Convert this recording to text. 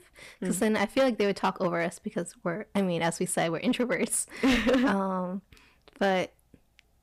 because mm-hmm. then I feel like they would talk over us. Because we're, I mean, as we said, we're introverts. um, but